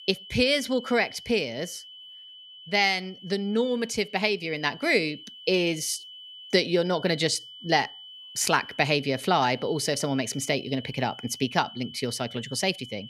if peers will correct peers, then the normative behavior in that group is that you're not going to just let slack behavior fly. But also, if someone makes a mistake, you're going to pick it up and speak up, linked to your psychological safety thing.